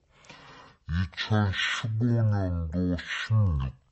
2015년도